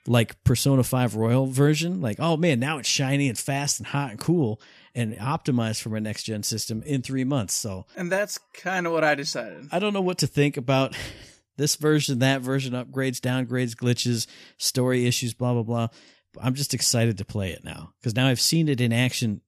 like Persona 5 Royal version. Like, oh man, now it's shiny and fast and hot and cool and optimized for my next gen system in three months. So. And that's kind of what I decided. I don't know what to think about this version, that version, upgrades, downgrades, glitches, story issues, blah, blah, blah. But I'm just excited to play it now because now I've seen it in action